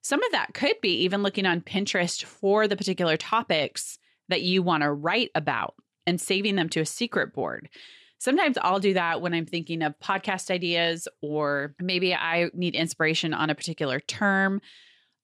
Some of that could be even looking on Pinterest for the particular topics that you want to write about. And saving them to a secret board. Sometimes I'll do that when I'm thinking of podcast ideas or maybe I need inspiration on a particular term.